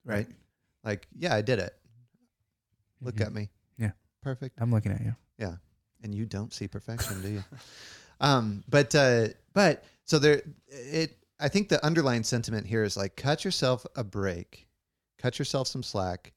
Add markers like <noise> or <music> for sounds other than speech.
right like yeah I did it Look mm-hmm. at me. Yeah. Perfect. I'm looking at you. Yeah. And you don't see perfection, do you? <laughs> um, but uh but so there it I think the underlying sentiment here is like cut yourself a break. Cut yourself some slack